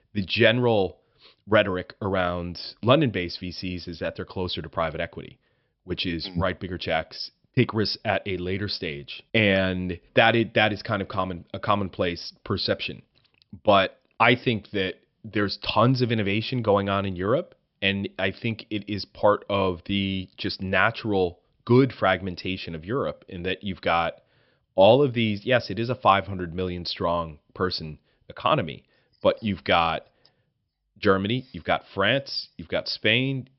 the general rhetoric around London-based VCS is that they're closer to private equity, which is mm-hmm. write bigger checks, take risks at a later stage. And that is, that is kind of common a commonplace perception. But I think that there's tons of innovation going on in Europe and i think it is part of the just natural good fragmentation of europe in that you've got all of these yes it is a 500 million strong person economy but you've got germany you've got france you've got spain